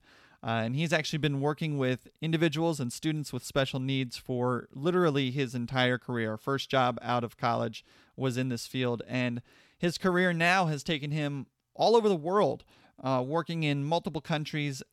Uh, And he's actually been working with individuals and students with special needs for literally his entire career. First job out of college was in this field, and his career now has taken him. All over the world, uh, working in multiple countries.